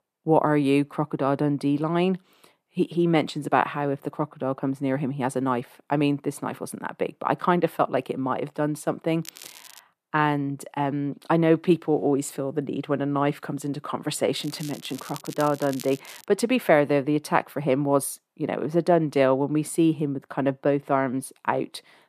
what are you crocodile dundee line. He he mentions about how if the crocodile comes near him, he has a knife. I mean, this knife wasn't that big, but I kind of felt like it might have done something. And um, I know people always feel the need when a knife comes into conversation to mention crocodile Dundee. But to be fair, though, the attack for him was you know it was a done deal. When we see him with kind of both arms out,